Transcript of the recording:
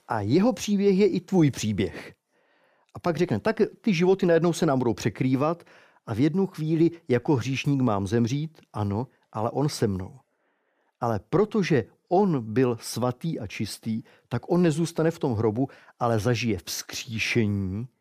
a jeho příběh je i tvůj příběh. A pak řekne, tak ty životy najednou se nám budou překrývat a v jednu chvíli jako hříšník mám zemřít, ano, ale on se mnou. Ale protože on byl svatý a čistý, tak on nezůstane v tom hrobu, ale zažije vzkříšení